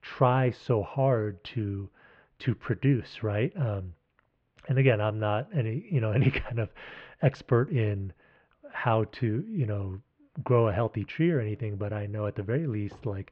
try so hard to to produce right um and again i'm not any you know any kind of expert in how to you know grow a healthy tree or anything but i know at the very least